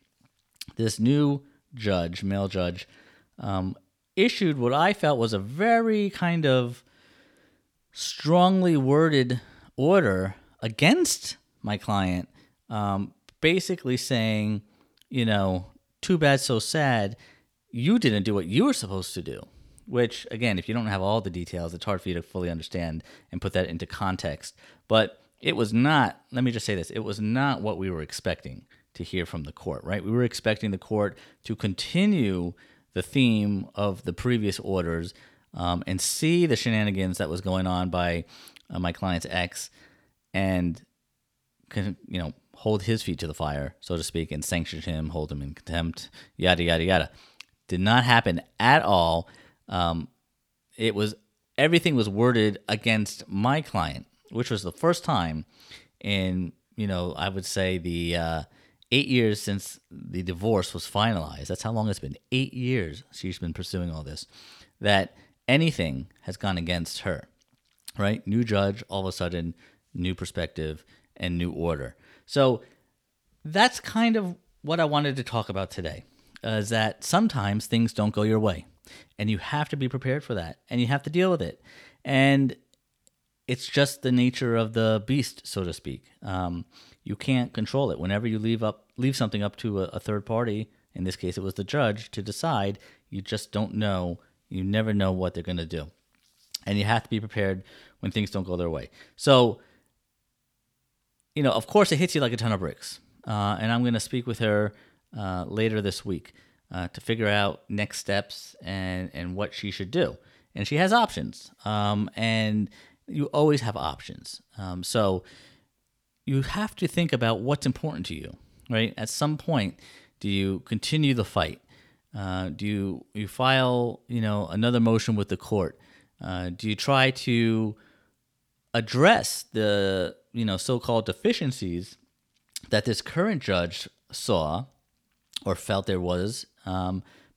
This new judge, male judge, um, Issued what I felt was a very kind of strongly worded order against my client, um, basically saying, you know, too bad, so sad, you didn't do what you were supposed to do. Which, again, if you don't have all the details, it's hard for you to fully understand and put that into context. But it was not, let me just say this, it was not what we were expecting to hear from the court, right? We were expecting the court to continue the theme of the previous orders um, and see the shenanigans that was going on by uh, my client's ex and, can, you know, hold his feet to the fire, so to speak, and sanction him, hold him in contempt, yada, yada, yada. Did not happen at all. Um, it was, everything was worded against my client, which was the first time in, you know, I would say the, uh, 8 years since the divorce was finalized. That's how long it's been. 8 years she's been pursuing all this that anything has gone against her. Right? New judge, all of a sudden new perspective and new order. So that's kind of what I wanted to talk about today is that sometimes things don't go your way and you have to be prepared for that and you have to deal with it. And it's just the nature of the beast, so to speak. Um, you can't control it. Whenever you leave up, leave something up to a, a third party. In this case, it was the judge to decide. You just don't know. You never know what they're going to do, and you have to be prepared when things don't go their way. So, you know, of course, it hits you like a ton of bricks. Uh, and I'm going to speak with her uh, later this week uh, to figure out next steps and and what she should do. And she has options. Um, and you always have options. Um, so you have to think about what's important to you, right? At some point, do you continue the fight? Uh, do you you file you know another motion with the court?, uh, do you try to address the, you know so-called deficiencies that this current judge saw or felt there was um,